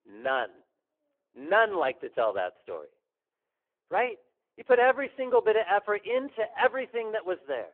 None. None like to tell that story. Right? You put every single bit of effort into everything that was there.